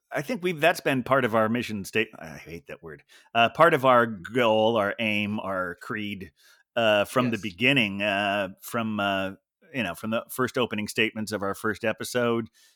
I think we have that's been part of our mission statement. I hate that word. Uh, part of our goal, our aim, our creed, uh, from yes. the beginning, uh, from uh, you know, from the first opening statements of our first episode